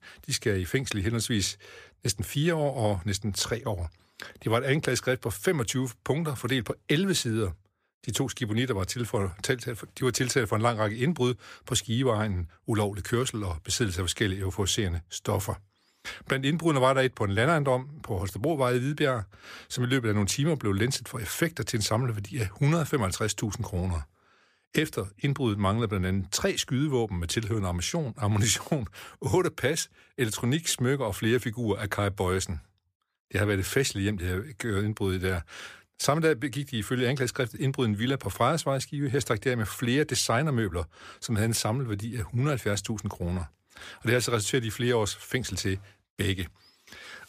De skal i fængsel i henholdsvis næsten fire år og næsten tre år. Det var et anklageskrift på 25 punkter, fordelt på 11 sider. De to skibonitter var tiltalt for en lang række indbrud på skivevejen, ulovlig kørsel og besiddelse af forskellige euforiserende stoffer. Blandt indbrudene var der et på en landeendom på Holstebrovej i Hvidebjerg, som i løbet af nogle timer blev lenset for effekter til en samleværdi værdi af 155.000 kroner. Efter indbruddet manglede blandt andet tre skydevåben med tilhørende ammunition, ammunition, otte pas, elektronik, smykker og flere figurer af Kai Bøjsen. Det har været det festlige hjem, det her gjort indbrud i der. Samme dag gik de ifølge anklageskriftet indbrud en villa på Frejersvejsgive. Her der med flere designermøbler, som havde en samlet værdi af 170.000 kroner. Og det har så resulteret i flere års fængsel til Begge.